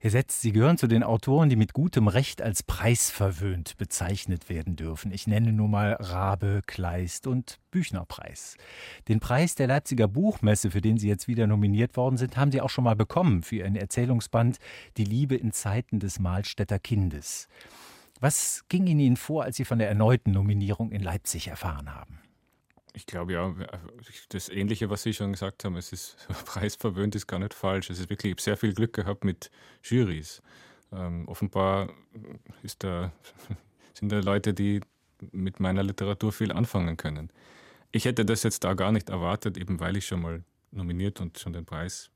Herr Setz, Sie gehören zu den Autoren, die mit gutem Recht als preisverwöhnt bezeichnet werden dürfen. Ich nenne nur mal Rabe, Kleist und Büchnerpreis. Den Preis der Leipziger Buchmesse, für den Sie jetzt wieder nominiert worden sind, haben Sie auch schon mal bekommen für Ihren Erzählungsband »Die Liebe in Zeiten des Mahlstädter Kindes«. Was ging Ihnen vor, als Sie von der erneuten Nominierung in Leipzig erfahren haben? Ich glaube, ja, das Ähnliche, was Sie schon gesagt haben, es ist preisverwöhnt, ist gar nicht falsch. Es ist wirklich ich habe sehr viel Glück gehabt mit Juries. Ähm, offenbar ist da, sind da Leute, die mit meiner Literatur viel anfangen können. Ich hätte das jetzt da gar nicht erwartet, eben weil ich schon mal nominiert und schon den Preis